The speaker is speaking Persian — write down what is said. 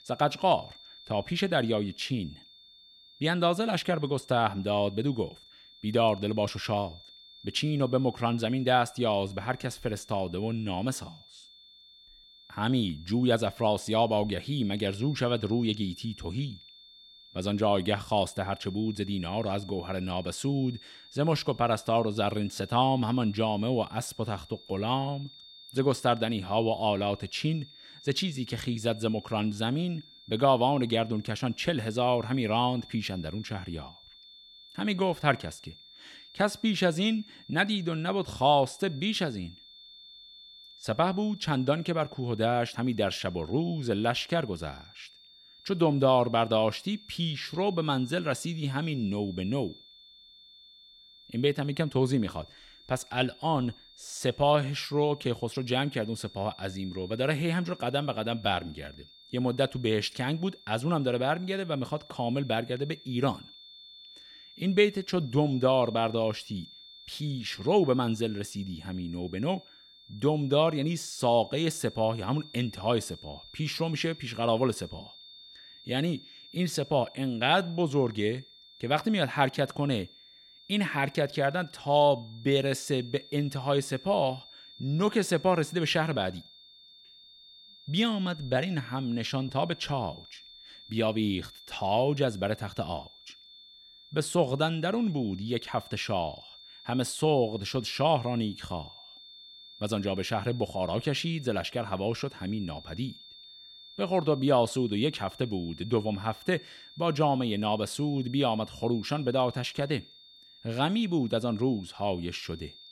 زقجقار تا پیش دریای چین بیاندازه لشکر به گستهم داد بدو گفت بیدار دل باش و شاد. به چین و به مکران زمین دست یاز به هر کس فرستاده و نام ساز. همی جوی از افراسیاب آگهی مگر زو شود روی گیتی توهی. و از آن جایگه خواسته هر چه بود ز دینار از گوهر نابسود ز مشک و پرستار و زرین ستام همان جامعه و اسب و تخت و قلام ز گستردنی ها و آلات چین ز چیزی که خیزد ز مکران زمین به گاوان گردون کشان چل هزار همی راند پیشن در اون شهریا. همی گفت هر کس که کس بیش از این ندید و نبود خواسته بیش از این صبح بود چندان که بر کوه و دشت همی در شب و روز لشکر گذشت چو دمدار برداشتی پیش رو به منزل رسیدی همین نو به نو این بیت هم یکم توضیح میخواد پس الان سپاهش رو که خسرو جمع کرد اون سپاه عظیم رو و داره هی قدم به قدم برمیگرده یه مدت تو بهشتکنگ بود از اونم داره برمیگرده و میخواد کامل برگرده به ایران این بیت چو دمدار برداشتی پیش رو به منزل رسیدی همین نو به نو دمدار یعنی ساقه سپاه یا همون انتهای سپاه پیش رو میشه پیش قراول سپاه یعنی این سپاه انقدر بزرگه که وقتی میاد حرکت کنه این حرکت کردن تا برسه به انتهای سپاه نوک سپاه رسیده به شهر بعدی بیامد بر این هم نشان تا به چاوچ بیاویخت تاج از بر تخت آج به سغدن درون بود یک هفته شاه همه سغد شد شاه را نیک و از آنجا به شهر بخارا کشید زلشکر هوا شد همین ناپدید بخورد و بیاسود و یک هفته بود دوم هفته با جامعه نابسود بیامد خروشان به داتش کده غمی بود از آن روزهای شده